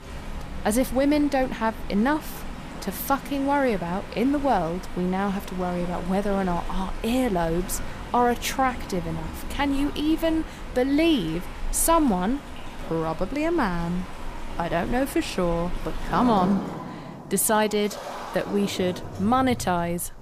As if women don't have enough to fucking worry about in the world we now have to worry about whether or not our earlobes are attractive enough can you even believe someone probably a man i don't know for sure but come on decided that we should monetize